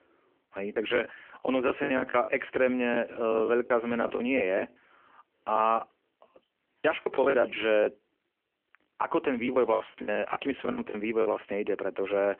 Hej, takže ono zase nejaká extrémne veľká zmena to nie je. A ťažko povedať, že ako ten vývoj vlastne, akým smerom ten vývoj vlastne ide, pretože